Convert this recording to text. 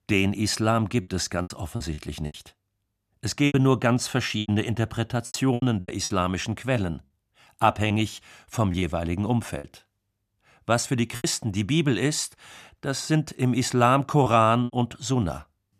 den Islam gibt es ganz offensichtlich nicht. Es gebe nur ganz verschiedene Interpretationen der islamischen Quellen, abhängig vom jeweiligen Umfeld. Was für die Christen die Bibel ist, das sind im Islam Koran und Sunnah.